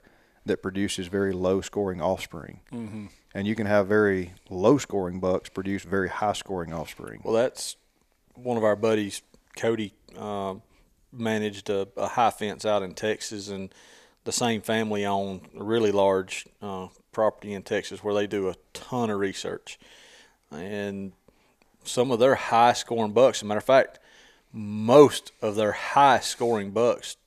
that produces very low scoring offspring mm-hmm. and you can have very low scoring bucks produce very high scoring offspring. Well, that's one of our buddies, Cody, um, uh, managed a, a high fence out in Texas and the same family owned a really large, uh, property in texas where they do a ton of research and some of their high scoring bucks as a matter of fact most of their high scoring bucks